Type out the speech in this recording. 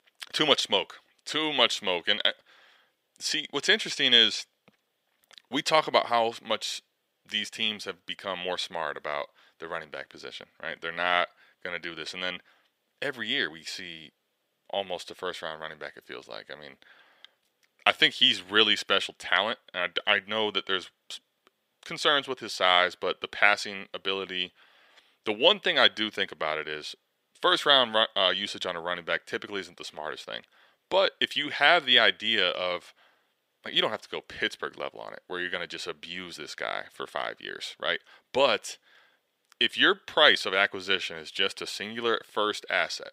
Too much smoke. Too much smoke. And I, see, what's interesting is we talk about how much these teams have become more smart about the running back position, right? They're not going to do this. And then every year we see almost a first round running back, it feels like. I mean, I think he's really special talent. And I, I know that there's concerns with his size, but the passing ability. The one thing I do think about it is first round uh, usage on a running back typically isn't the smartest thing. But if you have the idea of like you don't have to go Pittsburgh level on it where you're going to just abuse this guy for 5 years, right? But if your price of acquisition is just a singular first